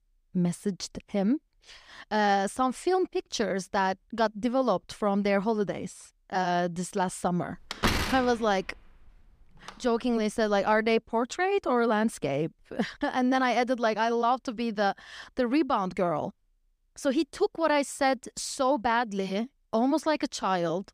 messaged him uh, some film pictures that got developed from their holidays uh, this last summer I was like Jokingly said, like, are they portrait or landscape? and then I added, like, I love to be the the rebound girl. So he took what I said so badly, almost like a child.